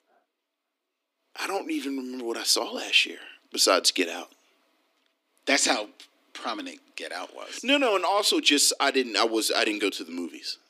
I don't even remember what I saw last year besides Get Out. That's how prominent Get Out was. No no, and also just I didn't I was I didn't go to the movies.